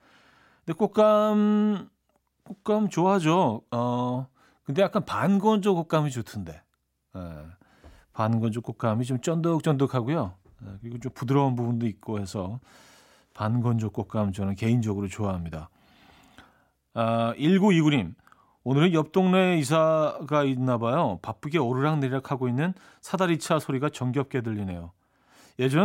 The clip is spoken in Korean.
곶감... 꽃감 좋아하죠. 어, 근데 약간 반건조 꽃감이 좋던데. 에, 반건조 꽃감이 좀 쫀득쫀득하고요. 에, 그리고 좀 부드러운 부분도 있고 해서 반건조 꽃감 저는 개인적으로 좋아합니다. 아 1929님. 오늘은 옆 동네에 이사가 있나 봐요. 바쁘게 오르락 내리락 하고 있는 사다리차 소리가 정겹게 들리네요.